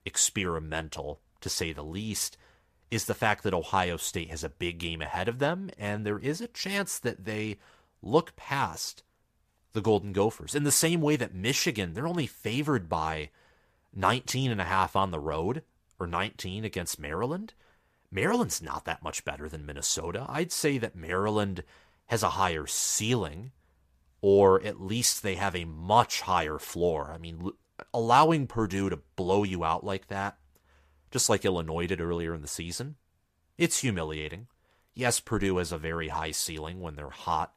experimental to say the least is the fact that Ohio State has a big game ahead of them, and there is a chance that they look past the Golden Gophers in the same way that Michigan, they're only favored by 19 and a half on the road or 19 against Maryland. Maryland's not that much better than Minnesota. I'd say that Maryland has a higher ceiling, or at least they have a much higher floor. I mean, allowing Purdue to blow you out like that. Just like Illinois did earlier in the season. It's humiliating. Yes, Purdue has a very high ceiling when they're hot,